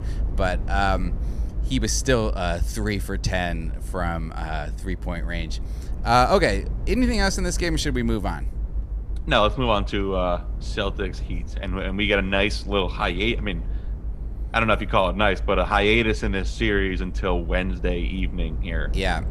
but um he was still uh three for ten from uh three point range uh okay anything else in this game or should we move on now, let's move on to uh, Celtics Heat. And, and we get a nice little hiatus. I mean, I don't know if you call it nice, but a hiatus in this series until Wednesday evening here. Yeah.